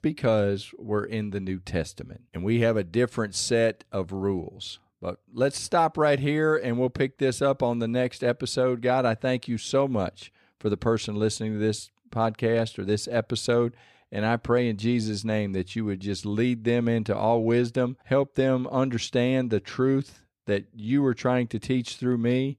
because we're in the New Testament and we have a different set of rules. But let's stop right here and we'll pick this up on the next episode. God, I thank you so much for the person listening to this podcast or this episode. And I pray in Jesus' name that you would just lead them into all wisdom, help them understand the truth that you are trying to teach through me.